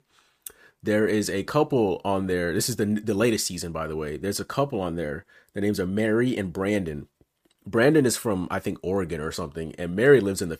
There is a couple on there. This is the the latest season, by the way. There's a couple on there. The names are Mary and Brandon. Brandon is from, I think, Oregon or something, and Mary lives in the